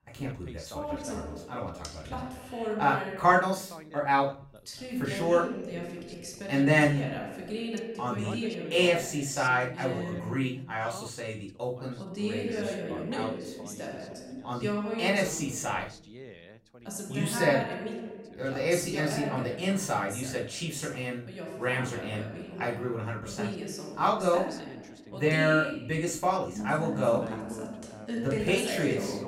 I can't believe we got swept by the Cardinals. I don't want to talk about it anymore. Uh, Cardinals are out for sure. And then on the AFC side, I will agree. I also say the Oakland Raiders are out. On the NFC side, you said or the AFC, NFC on the inside, you said Chiefs are in, Rams are in. I agree 100%. I'll go their biggest follies. I will go the Patriots.